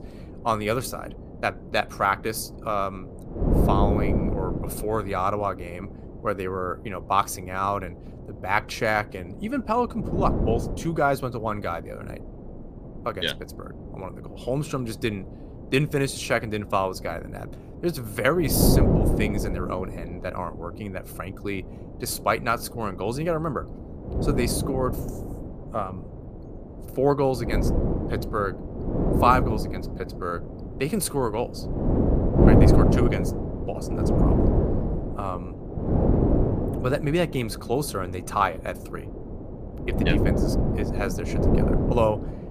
on the other side that that practice um following or before the Ottawa game where they were, you know, boxing out and the back check and even Pelican Pulak, both two guys went to one guy the other night against yeah. Pittsburgh. I wanted to go Holmstrom just didn't, didn't finish his check and didn't follow his guy than that. There's very simple things in their own end that aren't working that frankly, despite not scoring goals, and you gotta remember. So they scored, f- um, four goals against Pittsburgh, five goals against Pittsburgh. They can score goals, right? They scored two against Boston. That's a problem. Um, but that, maybe that game's closer, and they tie it at three, if the yeah. defense is, is has their shit together. Although,